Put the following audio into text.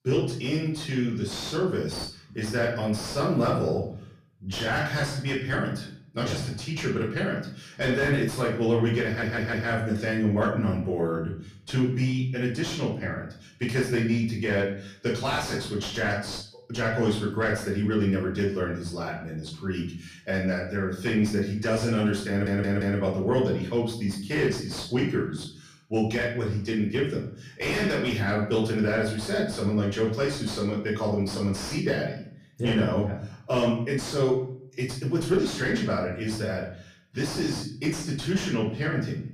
built into the service is that on some level, Jack has to be a parent. Not yeah. just a teacher, but a parent. And then it's like, well, are we going to have Nathaniel Martin on board to be an additional parent? Because yeah. they need to get the classics, which Jack's Jack always regrets that he really never did learn his Latin and his Greek, and that there are things that he doesn't understand about the world that he hopes these kids, these squeakers, will get what he didn't give them. And that we have built into that, as we said, someone like Joe Place, who's someone they call them someone's sea daddy, yeah. you know? Yeah. Um, and so it's what's really strange about it is that. This is institutional parenting